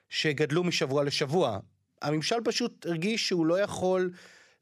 שגדלו משבוע לשבוע הממשל פשוט הרגיש שהוא לא יכול